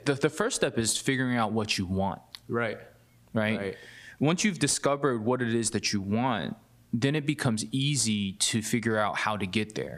the, the first step is figuring out what you want right. right right once you've discovered what it is that you want then it becomes easy to figure out how to get there